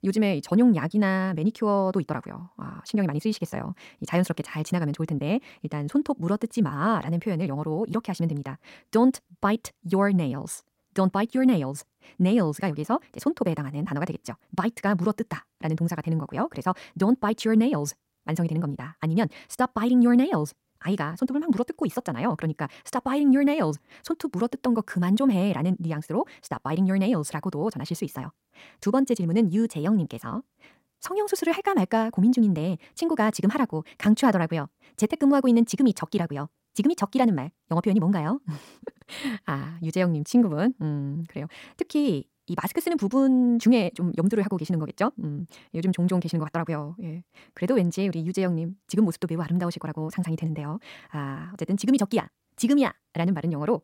요즘에 전용 약이나 매니큐어도 있더라고요. 아, 신경이 많이 쓰이시겠어요. 이 자연스럽게 잘 지나가면 좋을 텐데, 일단, 손톱 물어 뜯지 마 라는 표현을 영어로 이렇게 하시면 됩니다. Don't bite your nails. Don't bite your nails. Nails 가 여기에서 손톱에 해당하는 단어가 되겠죠. Bite 가 물어 뜯다 라는 동사가 되는 거고요. 그래서, Don't bite your nails. 완성이 되는 겁니다. 아니면, Stop biting your nails. 아이가 손톱을 막 물어 뜯고 있었잖아요. 그러니까, stop biting your nails. 손톱 물어 뜯던 거 그만 좀 해. 라는 뉘앙스로 stop biting your nails. 라고도 전하실 수 있어요. 두 번째 질문은 유재영님께서 성형수술을 할까 말까 고민 중인데 친구가 지금 하라고 강추하더라고요. 재택 근무하고 있는 지금이 적기라고요. 지금이 적기라는 말. 영어 표현이 뭔가요? 아, 유재형님 친구분. 음, 그래요. 특히 이 마스크 쓰는 부분 중에 좀 염두를 하고 계시는 거겠죠? 음, 요즘 종종 계시는 것 같더라고요. 예. 그래도 왠지 우리 유재형님 지금 모습도 매우 아름다우실 거라고 상상이 되는데요. 아, 어쨌든 지금이 적기야. 지금이야. 라는 말은 영어로